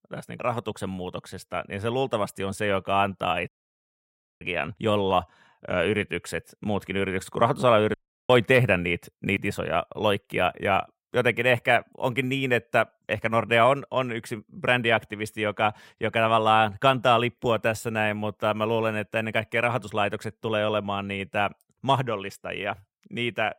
tästä niin rahoituksen muutoksesta, niin se luultavasti on se, joka antaa itse energian, jolla yritykset, muutkin yritykset kuin rahoitusalan yritykset, voi tehdä niitä, niit isoja loikkia. Ja jotenkin ehkä onkin niin, että ehkä Nordea on, on, yksi brändiaktivisti, joka, joka tavallaan kantaa lippua tässä näin, mutta mä luulen, että ennen kaikkea rahoituslaitokset tulee olemaan niitä mahdollistajia Niitä,